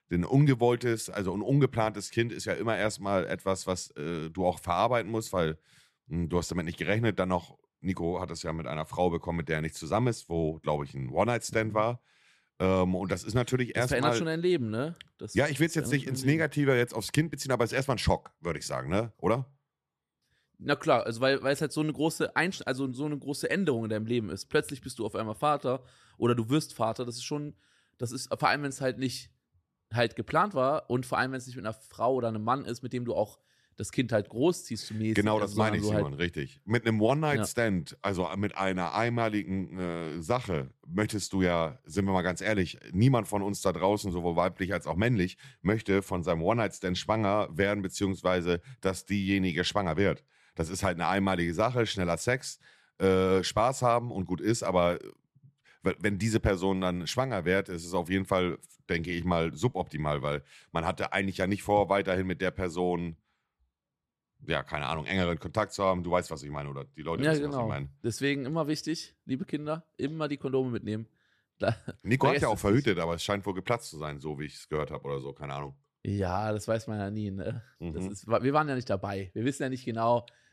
ein ungewolltes, also ein ungeplantes Kind ist ja immer erstmal etwas, was äh, du auch verarbeiten musst, weil mh, du hast damit nicht gerechnet. Dann noch, Nico hat es ja mit einer Frau bekommen, mit der er nicht zusammen ist, wo, glaube ich, ein One-Night-Stand war. Und das ist natürlich erstmal. Das erst verändert mal, schon dein Leben, ne? Das ja, ich will es jetzt nicht ins Negative Leben. jetzt aufs Kind beziehen, aber es ist erstmal ein Schock, würde ich sagen, ne? Oder? Na klar, also weil, weil es halt so eine große, Einst- also so eine große Änderung in deinem Leben ist. Plötzlich bist du auf einmal Vater oder du wirst Vater, das ist schon, das ist, vor allem wenn es halt nicht, halt geplant war und vor allem wenn es nicht mit einer Frau oder einem Mann ist, mit dem du auch das Kind halt groß ziehst du nicht. Genau das also, meine ich, Simon, so halt richtig. Mit einem One-Night-Stand, ja. also mit einer einmaligen äh, Sache, möchtest du ja, sind wir mal ganz ehrlich, niemand von uns da draußen, sowohl weiblich als auch männlich, möchte von seinem One-Night-Stand schwanger werden, beziehungsweise dass diejenige schwanger wird. Das ist halt eine einmalige Sache: schneller Sex, äh, Spaß haben und gut ist, aber wenn diese Person dann schwanger wird, ist es auf jeden Fall, denke ich mal, suboptimal, weil man hatte eigentlich ja nicht vor, weiterhin mit der Person. Ja, keine Ahnung, engeren Kontakt zu haben, du weißt, was ich meine, oder die Leute die ja, wissen, genau. was ich meine. Deswegen immer wichtig, liebe Kinder, immer die Kondome mitnehmen. Da Nico hat ja es auch verhütet, nicht. aber es scheint wohl geplatzt zu sein, so wie ich es gehört habe oder so. Keine Ahnung. Ja, das weiß man ja nie. Ne? Mhm. Das ist, wir waren ja nicht dabei. Wir wissen ja nicht genau,